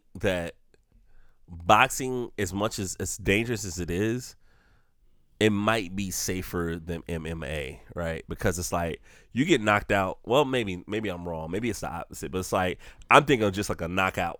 that boxing, as much as, as dangerous as it is, it might be safer than MMA, right? Because it's like, you get knocked out well maybe maybe i'm wrong maybe it's the opposite but it's like i'm thinking of just like a knockout